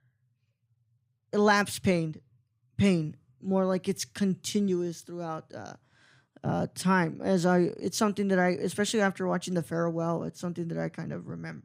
elapsed pain pain more like it's continuous throughout uh, uh, time as i it's something that i especially after watching the farewell it's something that i kind of